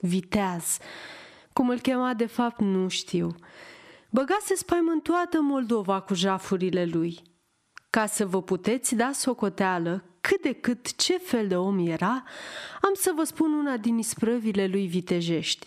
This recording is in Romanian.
viteaz, cum îl chema de fapt nu știu. Băgase spaim în toată Moldova cu jafurile lui. Ca să vă puteți da socoteală cât de cât ce fel de om era, am să vă spun una din isprăvile lui